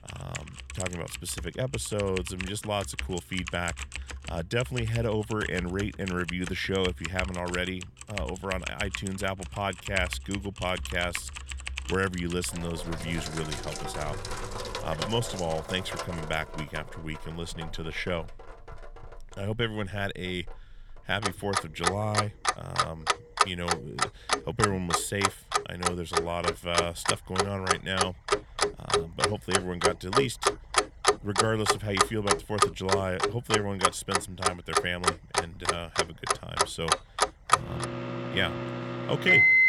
Um, talking about specific episodes I and mean, just lots of cool feedback. Uh, definitely head over and rate and review the show if you haven't already. Uh, over on iTunes, Apple Podcasts, Google Podcasts, wherever you listen, those reviews really help us out. Uh, but most of all, thanks for coming back week after week and listening to the show. I hope everyone had a happy 4th of July. Um, you know, hope everyone was safe. I know there's a lot of uh, stuff going on right now. Um, but hopefully, everyone got to at least, regardless of how you feel about the 4th of July, hopefully, everyone got to spend some time with their family and uh, have a good time. So, um, yeah. Okay.